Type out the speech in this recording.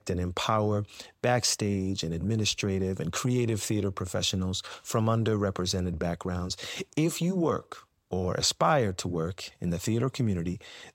and empower backstage and administrative and creative theater professionals from underrepresented backgrounds. If you work or aspire to work in the theater community,